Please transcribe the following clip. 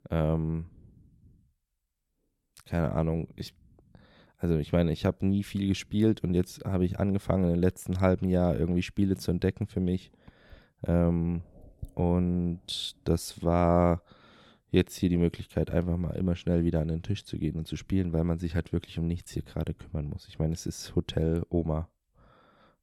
ähm, keine Ahnung, ich also ich meine, ich habe nie viel gespielt und jetzt habe ich angefangen in den letzten halben Jahr irgendwie Spiele zu entdecken für mich ähm, und das war jetzt hier die Möglichkeit einfach mal immer schnell wieder an den Tisch zu gehen und zu spielen, weil man sich halt wirklich um nichts hier gerade kümmern muss. Ich meine, es ist Hotel Oma